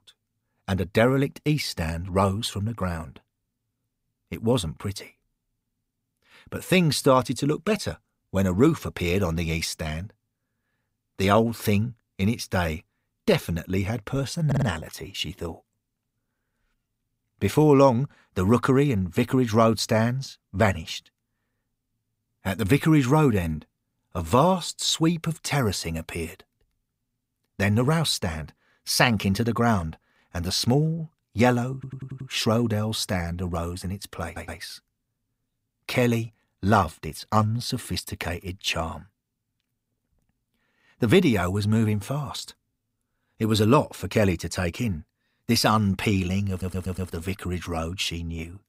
and a derelict east stand rose from the ground. It wasn't pretty. But things started to look better when a roof appeared on the east stand. The old thing, in its day, definitely had personality, she thought. Before long the rookery and vicarage road stands vanished. At the Vicarage Road End a vast sweep of terracing appeared. Then the rouse stand sank into the ground, and a small yellow Schroedell stand arose in its place. Kelly Loved its unsophisticated charm. The video was moving fast. It was a lot for Kelly to take in, this unpeeling of the vicarage road she knew.